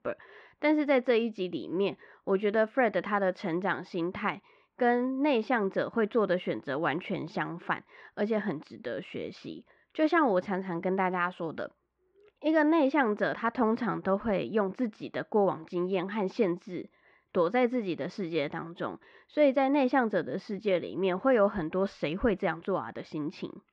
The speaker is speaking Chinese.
。但是在这一集里面，我觉得 Fred 他的成长心态跟内向者会做的选择完全相反，而且很值得学习。就像我常常跟大家说的，一个内向者他通常都会用自己的过往经验和限制躲在自己的世界当中，所以在内向者的世界里面，会有很多谁会这样做啊的心情。